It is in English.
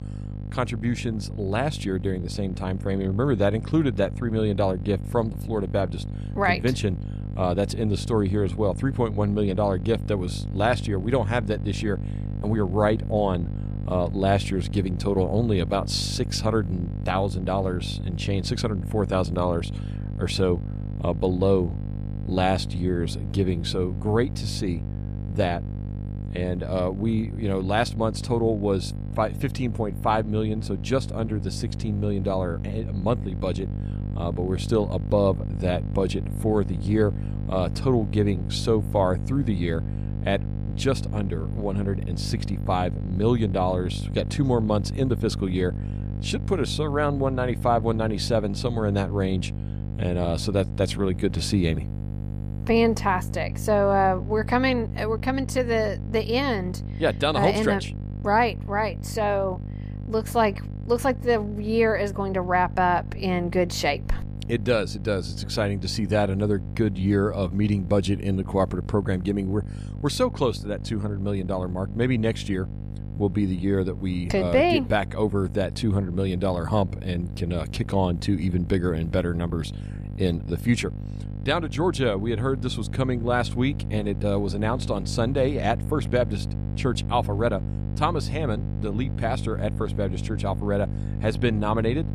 contributions last year during the same time frame. And remember that included that three million dollar gift from the Florida Baptist right. Convention. Right. Uh, that's in the story here as well. Three point one million dollar gift that was last year. We don't have that this year, and we are right on uh, last year's giving total. Only about six hundred thousand dollars in change, six hundred four thousand dollars or so uh, below last year's giving. So great to see that, and uh, we you know last month's total was fifteen point five million, so just under the sixteen million dollar monthly budget. Uh, but we're still above that budget for the year. Uh, total giving so far through the year at just under one hundred and sixty-five million dollars. We got two more months in the fiscal year. Should put us around one ninety-five, one ninety-seven, somewhere in that range. And uh, so that, that's really good to see, Amy. Fantastic. So uh, we're coming. We're coming to the the end. Yeah, down the whole uh, stretch. The, right. Right. So. Looks like looks like the year is going to wrap up in good shape. It does, it does. It's exciting to see that another good year of meeting budget in the cooperative program. Giving we're we're so close to that two hundred million dollar mark. Maybe next year will be the year that we uh, get back over that two hundred million dollar hump and can uh, kick on to even bigger and better numbers in the future. Down to Georgia, we had heard this was coming last week, and it uh, was announced on Sunday at First Baptist Church, Alpharetta. Thomas Hammond, the lead pastor at First Baptist Church Alpharetta, has been nominated